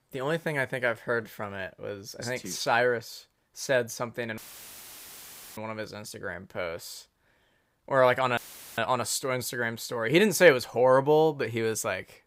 the only thing I think I've heard from it was I it's think two. Cyrus said something in one of his Instagram posts, or like on a on a story, Instagram story. He didn't say it was horrible, but he was like,